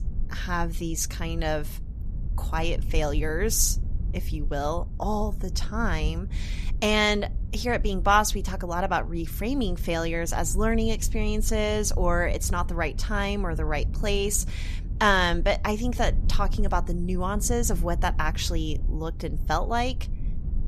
have these kind of quiet failures if you will all the time and here at being boss we talk a lot about reframing failures as learning experiences or it's not the right time or the right place um, but I think that talking about the nuances of what that actually looked and felt like